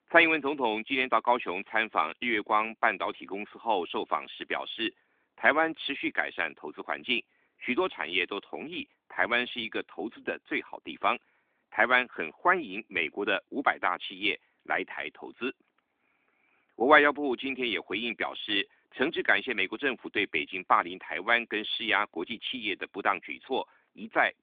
蔡英文总统今天到高雄参访日月光半导体公司后受访时表示，台湾持续改善投资环境。许多产业都同意，台湾是一个投资的最好地方。台湾很欢迎美国的五百大企业来台投资。我外交部今天也回应表示，诚挚感谢美国政府对北京霸凌台湾跟施压国际企业的不当举措一再